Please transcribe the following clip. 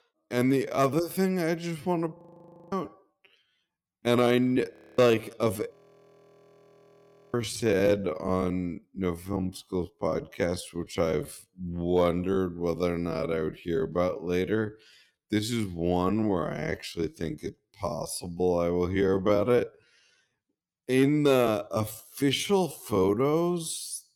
And the other thing I just want to out, and I like of ever said on No Film Schools podcast, which I've wondered whether or not I would hear about later, this is one where I actually think it's possible I will hear about it. In the official photos